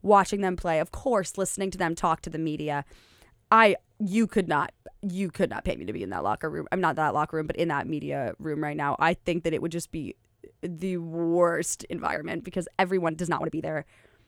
watching them play of course listening to them talk to the media i you could not you could not pay me to be in that locker room i'm not that locker room but in that media room right now i think that it would just be the worst environment because everyone does not want to be there.